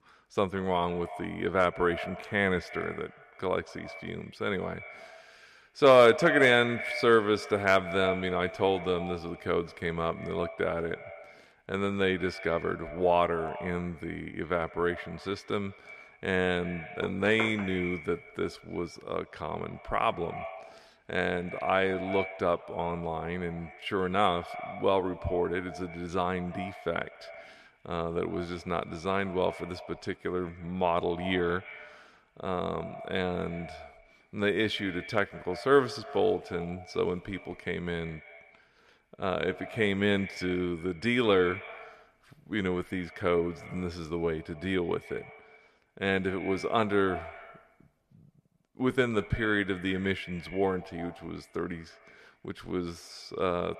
something wrong with the evaporation canister that collects these fumes. Anyway. So I took it in for service to have them, you know, I told them this is the codes came up and they looked at it. And then they discovered water in the evaporation system and and they knew that this was a common problem. And I looked up online, and sure enough, well reported it's a design defect uh, that it was just not designed well for this particular model year. Um, and they issued a technical services bulletin, so when people came in, uh, if it came into the dealer, you know, with these codes, then this is the way to deal with it. And if it was under Within the period of the emissions warranty, which was thirty, which was